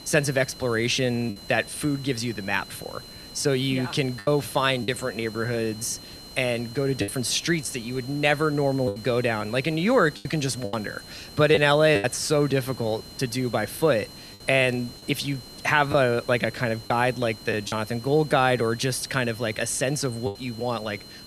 sense of exploration that food gives you the map for, so you yeah. can go find different neighborhoods and go to different streets that you would never normally go down. Like in New York, you can just wander, but in LA, that's so difficult to do by foot, and if you have a like a kind of guide like the Jonathan Gold guide, or just kind of like a sense of what you want. Like